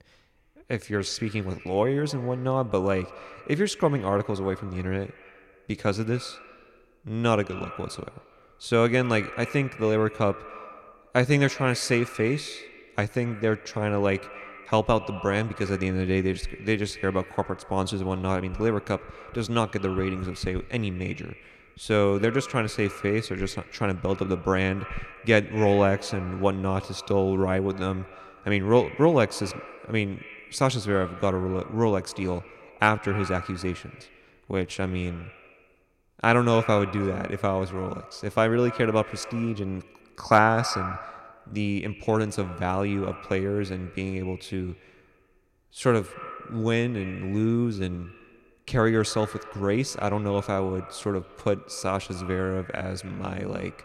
if you're speaking with lawyers and whatnot. But like, if you're scrubbing articles away from the internet because of this, not a good look whatsoever. So again, like, I think the Labor Cup, I think they're trying to save face. I think they're trying to like help out the brand because at the end of the day, they just they just care about corporate sponsors and whatnot. I mean, the Labor Cup does not get the ratings of say any major. So they're just trying to save face, or just trying to build up the brand, get Rolex and whatnot to still ride with them. I mean, Rolex is. I mean, Sasha Zverev got a Rolex deal after his accusations, which I mean, I don't know if I would do that if I was Rolex. If I really cared about prestige and class and the importance of value of players and being able to sort of win and lose and carry yourself with grace i don't know if i would sort of put sasha zverev as my like